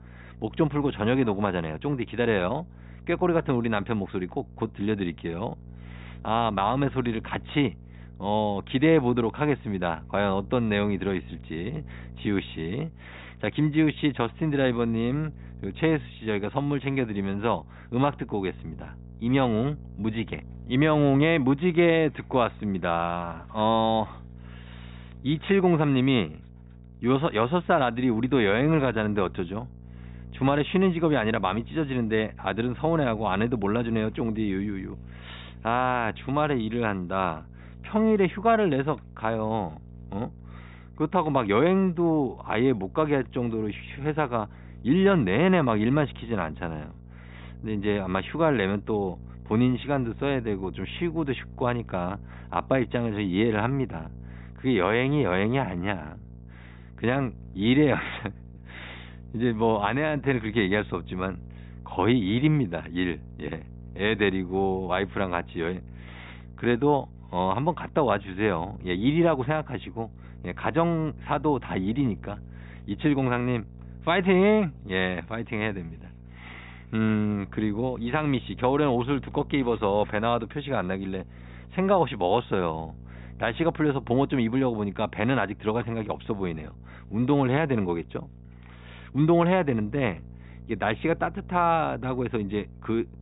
목좀 풀고 저녁에 녹음하잖아요. 조디 기다려요. 꾀꼬리 같은 우리 남편 목소리 꼭곧 들려드릴게요. 아 마음의 소리를 같이. 어, 기대해 보도록 하겠습니다. 과연 어떤 내용이 들어있을지. 지우씨. 자, 김지우씨, 저스틴 드라이버님, 최혜수씨 저희가 선물 챙겨드리면서 음악 듣고 오겠습니다. 이명웅, 무지개. 이명웅의 무지개 듣고 왔습니다. 어, 2703님이 6살 아들이 우리도 여행을 가자는데 어쩌죠? 주말에 쉬는 직업이 아니라 마음이 찢어지는데 아들은 서운해하고 아내도 몰라주네요. 쫑디, 유유유. 아, 주말에 일을 한다. 평일에 휴가를 내서 가요. 어? 그렇다고 막 여행도 아예 못 가게 할 정도로 회사가 1년 내내 막 일만 시키지는 않잖아요. 근데 이제 아마 휴가를 내면 또 본인 시간도 써야 되고 좀 쉬고도 쉬고 하니까 아빠 입장에서 이해를 합니다. 그게 여행이 여행이 아니야. 그냥 일에. 이제 뭐 아내한테는 그렇게 얘기할 수 없지만 거의 일입니다. 일. 예. 애 데리고 와이프랑 같이 여행. 그래도 어, 한번 갔다 와 주세요. 예, 일이라고 생각하시고, 예, 가정사도 다 일이니까. 2703님, 파이팅! 예, 파이팅 해야 됩니다. 음, 그리고 이상미 씨, 겨울엔 옷을 두껍게 입어서 배 나와도 표시가 안 나길래 생각 없이 먹었어요. 날씨가 풀려서 봉옷 좀 입으려고 보니까 배는 아직 들어갈 생각이 없어 보이네요. 운동을 해야 되는 거겠죠? 운동을 해야 되는데, 이게 날씨가 따뜻하다고 해서 이제